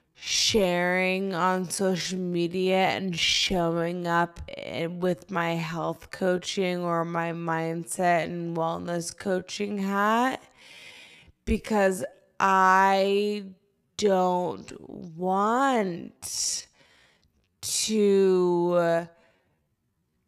sharing on social media and showing up with my health coaching or my mindset and wellness coaching hat because i don't want to